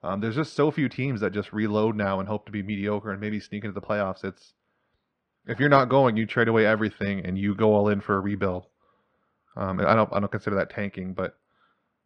Um, there's just so few teams that just reload now and hope to be mediocre and maybe sneak into the playoffs. It's if you're not going, you trade away everything and you go all in for a rebuild. Um I don't I don't consider that tanking, but